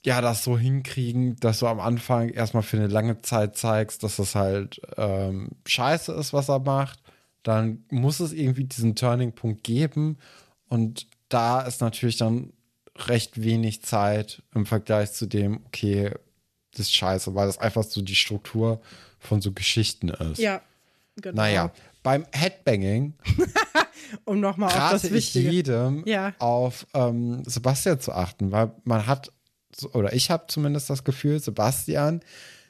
ja das so hinkriegen, dass du am Anfang erstmal für eine lange Zeit zeigst, dass es halt ähm, scheiße ist, was er macht, dann muss es irgendwie diesen Turning-Punkt geben. Und da ist natürlich dann recht wenig Zeit im Vergleich zu dem, okay, das ist scheiße, weil das einfach so die Struktur von so Geschichten ist. Ja, genau. Naja, beim Headbanging, um nochmal auf das ich wichtige. jedem ja. auf ähm, Sebastian zu achten, weil man hat, oder ich habe zumindest das Gefühl, Sebastian,